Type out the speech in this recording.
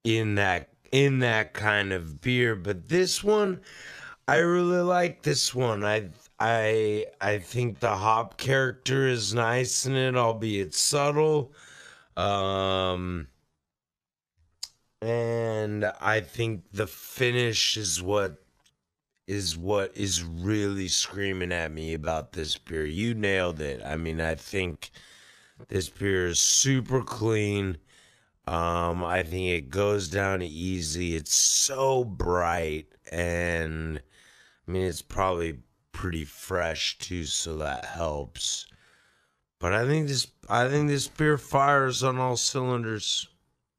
in that in that kind of beer but this one I really like this one I I I think the hop character is nice in it albeit subtle um and I think the finish is what is what is really screaming at me about this beer you nailed it I mean I think this beer is super clean um I think it goes down easy it's so bright and I mean it's probably pretty fresh too so that helps but I think this I think this beer fires on all cylinders